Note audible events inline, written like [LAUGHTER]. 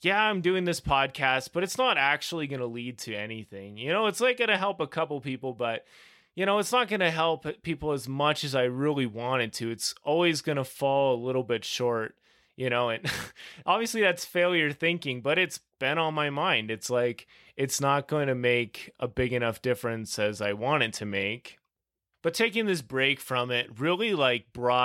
yeah I'm doing this podcast but it's not actually going to lead to anything. You know, it's like going to help a couple people but you know, it's not going to help people as much as I really wanted to. It's always going to fall a little bit short, you know, and [LAUGHS] obviously that's failure thinking, but it's been on my mind. It's like it's not going to make a big enough difference as I wanted to make. But taking this break from it really like